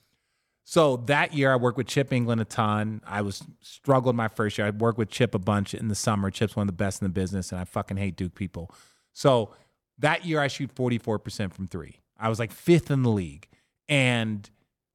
So that year, I worked with Chip England a ton. I was struggled my first year. I worked with Chip a bunch in the summer. Chip's one of the best in the business, and I fucking hate Duke people. So that year, I shoot forty four percent from three. I was like fifth in the league, and.